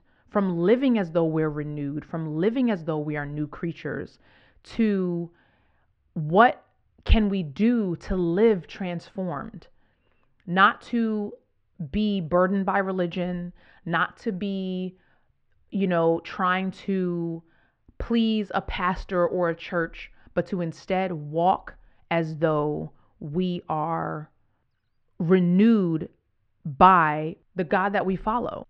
from living as though we're renewed, from living as though we are new creatures to what can we do to live transformed? Not to be burdened by religion, not to be, you know, trying to please a pastor or a church, but to instead walk as though we are renewed by the God that we follow.